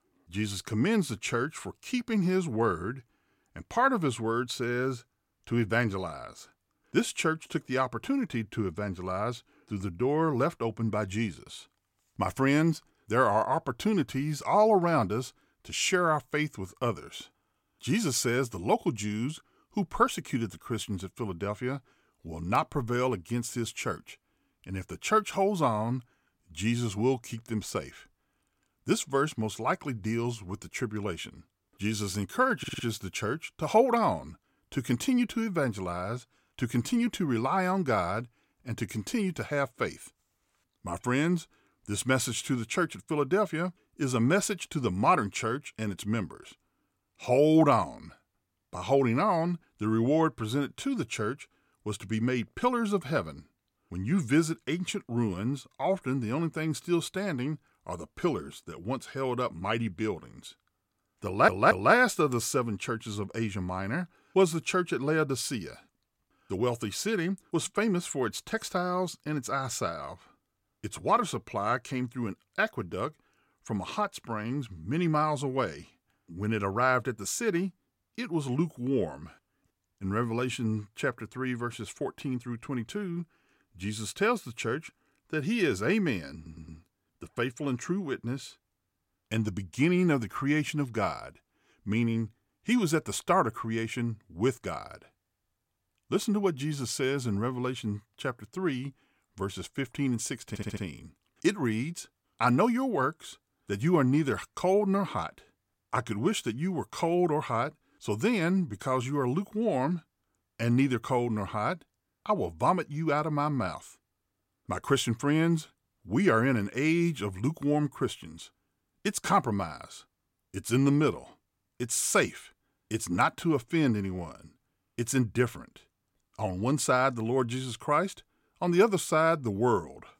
Jesus commends the church for keeping his word, and part of his word says to evangelize. This church took the opportunity to evangelize through the door left open by Jesus. My friends, there are opportunities all around us to share our faith with others. Jesus says the local Jews who persecuted the Christians at Philadelphia will not prevail against his church, and if the church holds on, Jesus will keep them safe. This verse most likely deals with the tribulation. Jesus encourages the church to hold on, to continue to evangelize, to continue to rely on God, and to continue to have faith. My friends, this message to the church at Philadelphia is a message to the modern church and its members. Hold on. By holding on, the reward presented to the church was to be made pillars of heaven. When you visit ancient ruins, often the only things still standing are the pillars that once held up mighty buildings. The last of the seven churches of Asia Minor was the church at Laodicea. The wealthy city was famous for its textiles and its salve. Its water supply came through an aqueduct from a hot springs many miles away. When it arrived at the city, it was lukewarm. In Revelation chapter three, verses fourteen through twenty two, Jesus tells the church that he is amen, the faithful and true witness, and the beginning of the creation of God, meaning he was at the start of creation with God. Listen to what Jesus says in Revelation chapter three, verses fifteen and sixteen. It reads, I know your works, that you are neither cold nor hot. I could wish that you were cold or hot, so then, because you are lukewarm and neither cold nor hot, I will vomit you out of my mouth. My Christian friends, we are in an age of lukewarm Christians. It's compromise. It's in the middle. It's safe. It's not to offend anyone. It's indifferent. On one side, the Lord Jesus Christ. On the other side, the world.